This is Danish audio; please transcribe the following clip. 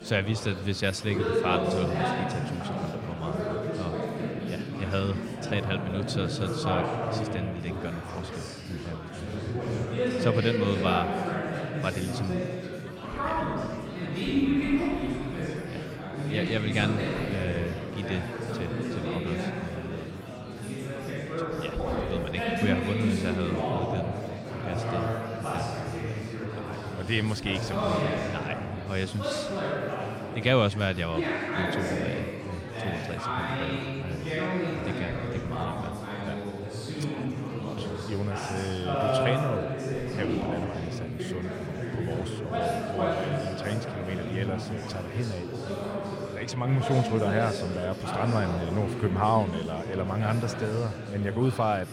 Så jeg vidste, at hvis jeg slækkede på farten, så ville han måske tage 20 sekunder på mig. Og, og ja, jeg havde tre et halvt minut, så i sidste ende ville det ikke gøre nogen forskel. Mm. Øhm, ja. Så på den måde var var det ligesom, ja, en, en ja, jeg, jeg vil gerne øh, give det til, til Vaudo's. Øh, så, ja, så ved man ikke, kunne jeg have vundet, hvis jeg havde, havde givet den fuld fuldkast. Det, det finder vi aldrig ud af. Nej, og det er måske ikke så vigtigt Nej, og jeg synes. Det kan jo også være, at jeg var blevet to år med 52 med sekunder bagud. Øhm, ja. det, kan, det kan meget nemt være. Ja. Godt. Jonas, øh, du træner jo herude på landevejen i Sund på, på mors, og hvor, hvor alle dine træningskilometer, de ellers øh, tager dig hen af. Der er ikke så mange motionsrytter her, som der er på strandvejen øh, nord for København, eller, eller mange andre steder. Men jeg går ud fra, at